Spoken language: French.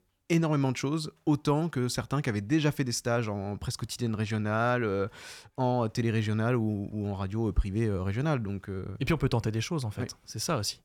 énormément de choses, autant que certains qui avaient déjà fait des stages en presse quotidienne régionale, euh, en télérégionale ou, ou en radio privée régionale. Donc euh... et puis on peut tenter des choses en fait, oui. c'est ça aussi.